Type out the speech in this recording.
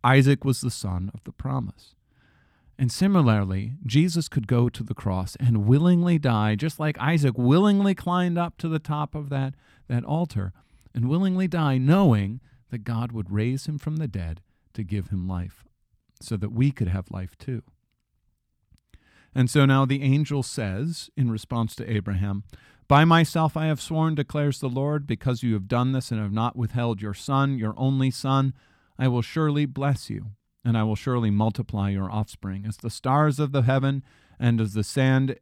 Isaac was the son of the promise. And similarly, Jesus could go to the cross and willingly die, just like Isaac willingly climbed up to the top of that, that altar and willingly die, knowing that God would raise him from the dead to give him life. So that we could have life too. And so now the angel says in response to Abraham By myself I have sworn, declares the Lord, because you have done this and have not withheld your son, your only son, I will surely bless you, and I will surely multiply your offspring as the stars of the heaven and as the sand